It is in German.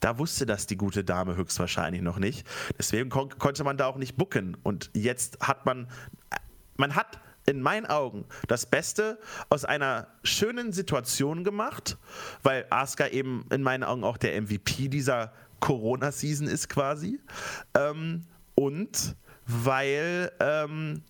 da wusste das die gute Dame höchstwahrscheinlich noch nicht. Deswegen kon- konnte man da auch nicht bucken. Und jetzt hat man, man hat in meinen Augen das Beste aus einer schönen Situation gemacht, weil Asuka eben in meinen Augen auch der MVP dieser Corona-Season ist quasi. Ähm, und weil ähm,